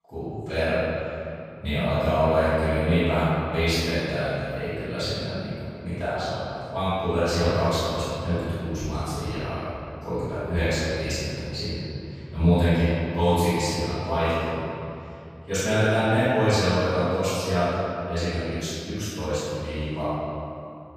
niin alkaa olemaan kyllä jo niin vähän pisteitä, et ei kyllä sinne niin kuin mitään saumaa. Et Vancouver siellä 1246 46 ja 39 pistettä, niin sinne. Ja muutenkin koutsikin siellä vaihtunut. Niin. Jos me jätetään ne pois ja otetaan tuosta sieltä esimerkiksi 11 viiva,